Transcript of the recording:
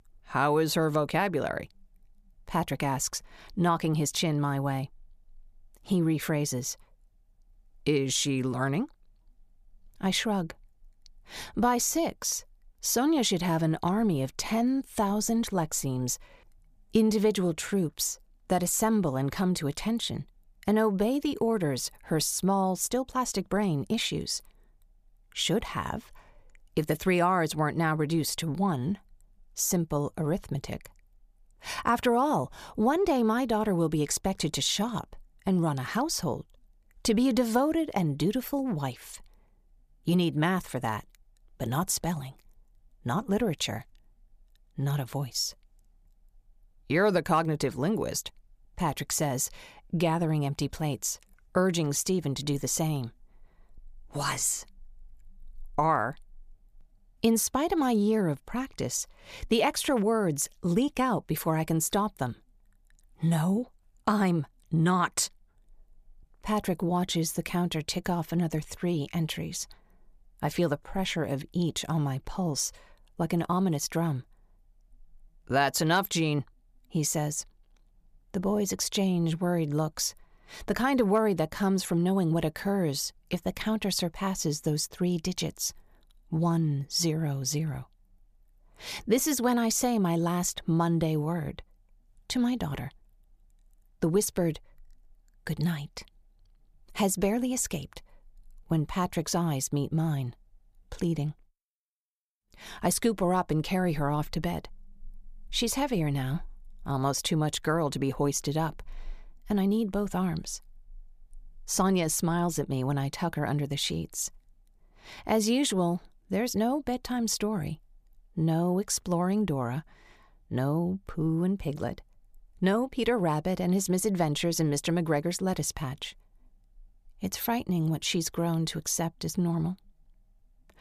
How is her vocabulary? Patrick asks, knocking his chin my way. He rephrases. Is she learning? I shrug. By six, Sonia should have an army of ten thousand lexemes, individual troops that assemble and come to attention, and obey the orders her small, still plastic brain issues. Should have, if the three R's weren't now reduced to one. Simple arithmetic. After all, one day my daughter will be expected to shop and run a household, to be a devoted and dutiful wife. You need math for that, but not spelling, not literature, not a voice. You're the cognitive linguist, Patrick says, gathering empty plates, urging Stephen to do the same. Was. Are in spite of my year of practice the extra words leak out before i can stop them no i'm not patrick watches the counter tick off another 3 entries i feel the pressure of each on my pulse like an ominous drum that's enough jean he says the boys exchange worried looks the kind of worry that comes from knowing what occurs if the counter surpasses those 3 digits one zero zero this is when i say my last monday word to my daughter the whispered good night has barely escaped when patrick's eyes meet mine pleading. i scoop her up and carry her off to bed she's heavier now almost too much girl to be hoisted up and i need both arms sonya smiles at me when i tuck her under the sheets as usual. There's no bedtime story, no exploring Dora, no Pooh and Piglet, no Peter Rabbit and his misadventures in Mr. McGregor's lettuce patch. It's frightening what she's grown to accept as normal.